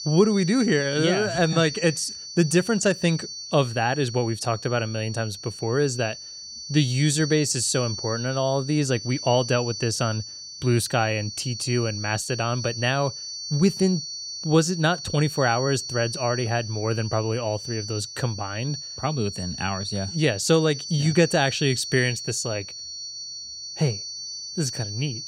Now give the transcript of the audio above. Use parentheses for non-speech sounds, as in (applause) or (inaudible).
what do we do here yeah. (laughs) and like it's the difference i think of that is what we've talked about a million times before is that the user base is so important in all of these like we all dealt with this on blue sky and t2 and mastodon but now within was it not 24 hours threads already had more than probably all three of those combined probably within hours yeah yeah so like yeah. you get to actually experience this like hey this is kind of neat